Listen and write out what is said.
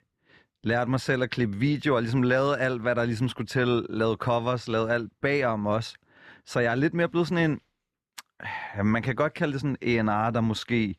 lært mig selv at klippe videoer, ligesom lavet alt, hvad der ligesom skulle til, lavet covers, lavet alt om os, Så jeg er lidt mere blevet sådan en, ja, man kan godt kalde det sådan en A&R, der måske